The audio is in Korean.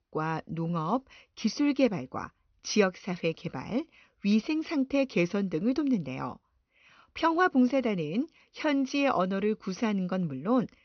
농업, 기술개발과 지역사회 개발, 위생상태 개선 등을 돕는데요. 평화봉사단은 현지의 언어를 구사하는 건 물론